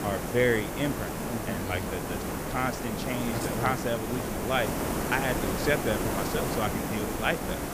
are very impermanent, mm-hmm. and like the the constant change, That's the dope. constant evolution of life. I had to accept that for myself, so I can deal with life better,